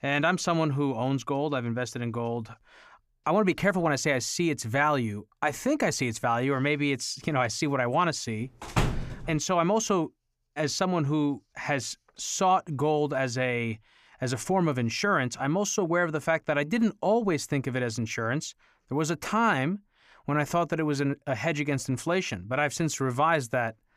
and I'm someone who owns gold I've invested in gold I want to be careful when I say I see its value I think I see its value or maybe it's you know I see what I want to see and so I'm also as someone who has sought gold as a as a form of insurance, I'm also aware of the fact that I didn't always think of it as insurance. There was a time when I thought that it was a hedge against inflation, but I've since revised that